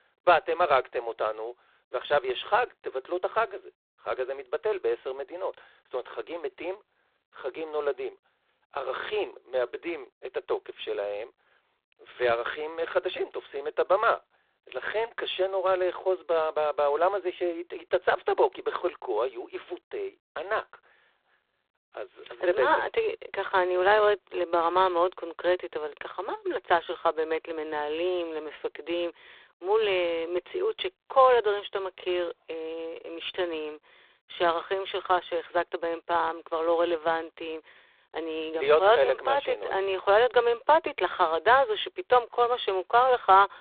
באתם, הרגתם אותנו. ועכשיו יש חג, תבטלו את החג הזה. החג הזה מתבטל בעשר מדינות. זאת אומרת, חגים מתים, חגים נולדים. ערכים מאבדים את התוקף שלהם, וערכים חדשים תופסים את הבמה. לכן קשה נורא לאחוז ב- ב- בעולם הזה שהתעצבת בו, כי בחלקו היו עיוותי ענק. אז, אז, אז זה מה, בעצם... אז מה, תגידי, ככה, אני אולי יורדת ברמה מאוד קונקרטית, אבל ככה, מה ההמלצה שלך באמת למנהלים, למפקדים, מול מציאות שכל הדברים שאתה מכיר משתנים, שהערכים שלך שהחזקת בהם פעם כבר לא רלוונטיים? אני להיות גם יכולה להיות אמפתית, להיות אני יכולה להיות גם אמפתית לחרדה הזו, שפתאום כל מה שמוכר לך